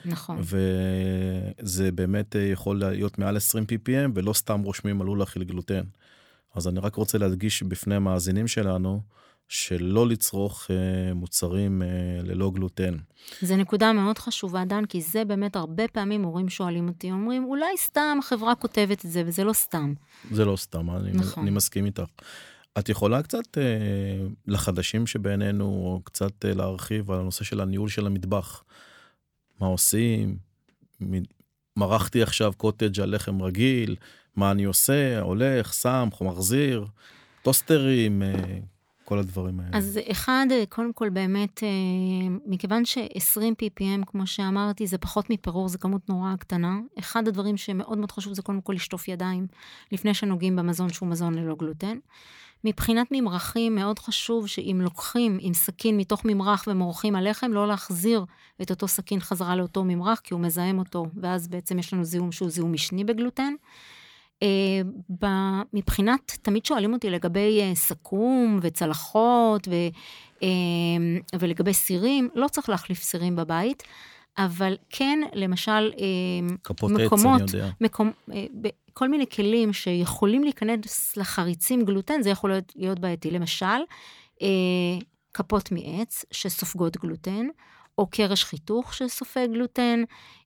נכון. וזה באמת יכול להיות מעל 20 PPM, ולא סתם רושמים עלול להכיל גלוטן. אז אני רק רוצה להדגיש בפני המאזינים שלנו. שלא לצרוך uh, מוצרים uh, ללא גלוטן. זה נקודה מאוד חשובה, דן, כי זה באמת, הרבה פעמים הורים שואלים אותי, אומרים, אולי סתם החברה כותבת את זה, וזה לא סתם. זה לא סתם, אני, נכון. אני מסכים איתך. את יכולה קצת, uh, לחדשים שבינינו, קצת uh, להרחיב על הנושא של הניהול של המטבח. מה עושים? מ- מרחתי עכשיו קוטג' על לחם רגיל, מה אני עושה? הולך, שם, מחזיר, טוסטרים. Uh, כל הדברים האלה. אז אחד, קודם כל באמת, מכיוון ש-20 PPM, כמו שאמרתי, זה פחות מפירור, זו כמות נורא קטנה. אחד הדברים שמאוד מאוד חשוב זה קודם כל לשטוף ידיים לפני שנוגעים במזון שהוא מזון ללא גלוטן. מבחינת ממרחים, מאוד חשוב שאם לוקחים עם סכין מתוך ממרח ומורחים הלחם, לא להחזיר את אותו סכין חזרה לאותו ממרח, כי הוא מזהם אותו, ואז בעצם יש לנו זיהום שהוא זיהום משני בגלוטן. Uh, bah, מבחינת, תמיד שואלים אותי לגבי uh, סכו"ם וצלחות ו, uh, ולגבי סירים, לא צריך להחליף סירים בבית, אבל כן, למשל, uh, מקומות, uh, כל מיני כלים שיכולים להיכנס לחריצים גלוטן, זה יכול להיות בעייתי, למשל, uh, כפות מעץ שסופגות גלוטן, או קרש חיתוך שסופג גלוטן,